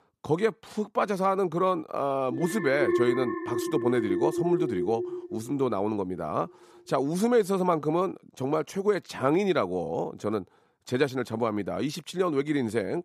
거기에 푹 빠져 사는 그런 어, 모습에 저희는 박수도 보내드리고 선물도 드리고 웃음도 나오는 겁니다. 자 웃음에 있어서만큼은 정말 최고의 장인이라고 저는 제 자신을 자부합니다. 27년 외길 인생